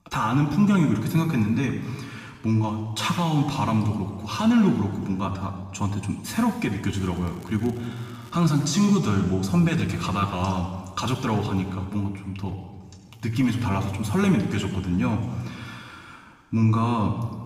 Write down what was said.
다 아는 풍경이고 이렇게 생각했는데 뭔가 차가운 바람도 그렇고 하늘도 그렇고 뭔가 다 저한테 좀 새롭게 느껴지더라고요. 그리고 항상 친구들, 뭐 선배들 이렇게 가다가 가족들하고 가니까 뭔가 좀더 느낌이 좀 달라서 좀 설렘이 느껴졌거든요. 뭔가